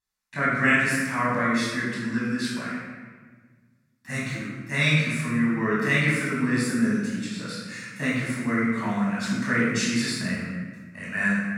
God, grant us the power by your Spirit to live this way. Thank you. Thank you for your word. Thank you for the wisdom that it teaches us. Thank you for where you're calling us. We pray it in Jesus' name. Amen.